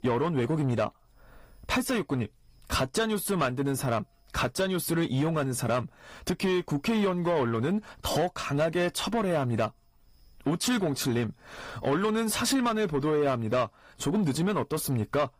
여론 왜곡입니다. 8469님, 가짜 뉴스 만드는 사람, 가짜 뉴스를 이용하는 사람, 특히 국회의원과 언론은 더 강하게 처벌해야 합니다. 5707님, 언론은 사실만을 보도해야 합니다. 조금 늦으면 어떻습니까?